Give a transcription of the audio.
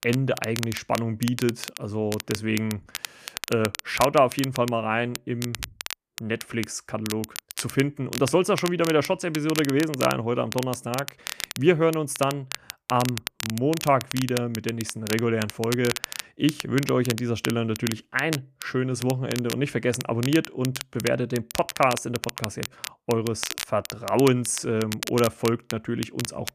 Ende eigentlich Spannung bietet. Also deswegen äh, schaut da auf jeden Fall mal rein im Netflix-Katalog. Zu finden. Und das soll es auch schon wieder mit der Shots-Episode gewesen sein heute am Donnerstag. Wir hören uns dann am Montag wieder mit der nächsten regulären Folge. Ich wünsche euch an dieser Stelle natürlich ein schönes Wochenende und nicht vergessen, abonniert und bewertet den Podcast in der podcast app eures Vertrauens oder folgt natürlich uns auch